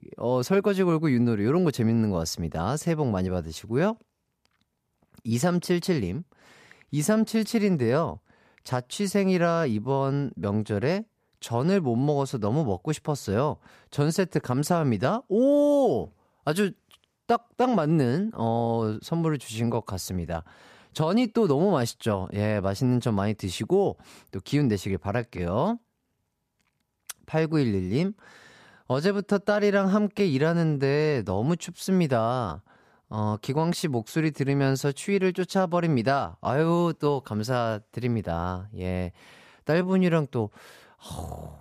어, 설거지 골고 윤놀이. 요런 거 재밌는 것 같습니다. 새해 복 많이 받으시고요. 2377님. 2377인데요. 자취생이라 이번 명절에 전을 못 먹어서 너무 먹고 싶었어요. 전 세트 감사합니다. 오! 아주 딱, 딱 맞는, 어, 선물을 주신 것 같습니다. 전이 또 너무 맛있죠. 예, 맛있는 전 많이 드시고, 또 기운 내시길 바랄게요. 8911님, 어제부터 딸이랑 함께 일하는데 너무 춥습니다. 어, 기광씨 목소리 들으면서 추위를 쫓아버립니다. 아유, 또 감사드립니다. 예, 딸분이랑 또, 어휴,